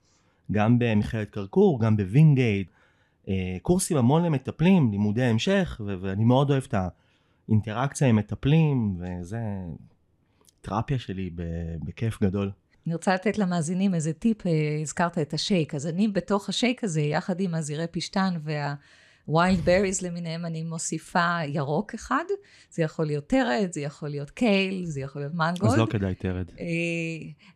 גם במכללת קרקור, גם בווינגייד, קורסים המון למטפלים, לימודי המשך, ו- ואני מאוד אוהב את האינטראקציה עם מטפלים, וזה תרפיה שלי בכיף גדול. אני רוצה לתת למאזינים איזה טיפ, הזכרת את השייק. אז אני בתוך השייק הזה, יחד עם הזירי פשטן והוויילד בריז למיניהם, אני מוסיפה ירוק אחד. זה יכול להיות טרד, זה יכול להיות קייל, זה יכול להיות מנגולד. אז לא כדאי טרד. אה,